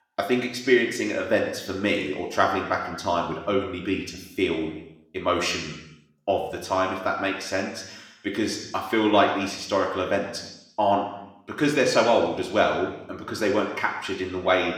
I think experiencing events for me or traveling back in time would only be to feel emotion of the time if that makes sense because I feel like these historical events aren't because they're so old as well and because they weren't captured in the way